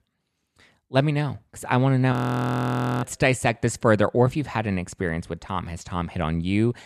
Let me know. Cause I wanna know. let's dissect this further. Or if you've had an experience with Tom, has Tom hit on you?